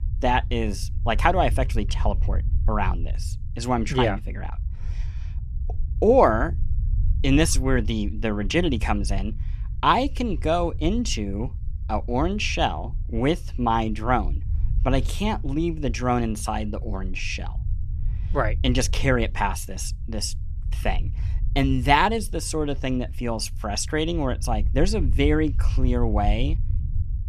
That is like how do I effectively teleport around this? Is what I'm trying yeah. to figure out. Or, and this is where the the rigidity comes in, I can go into an orange shell with my drone. But I can't leave the drone inside the orange shell, right? And just carry it past this, this thing, and that is the sort of thing that feels frustrating. Where it's like there's a very clear way,